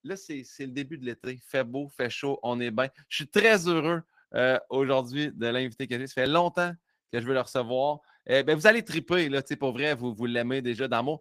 là, c'est, c'est le début de l'été. Fait beau, fait chaud, on est bien. Je suis très heureux euh, aujourd'hui de l'inviter que j'ai. Ça fait longtemps que je veux le recevoir. Eh bien, vous allez triper, c'est Pour vrai, vous, vous l'aimez déjà d'amour.